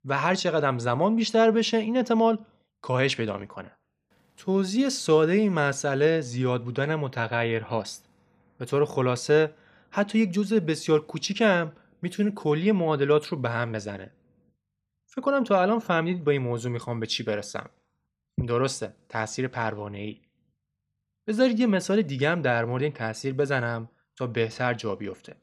و هر چقدر زمان بیشتر بشه این اعتمال کاهش پیدا میکنه توضیح ساده این مسئله زیاد بودن متغیر هاست به طور خلاصه حتی یک جزء بسیار کوچیکم میتونه کلی معادلات رو به هم بزنه فکر کنم تا الان فهمیدید با این موضوع میخوام به چی برسم. درسته، تاثیر پروانه ای. بذارید یه مثال دیگه هم در مورد این تاثیر بزنم تا بهتر جا بیفته.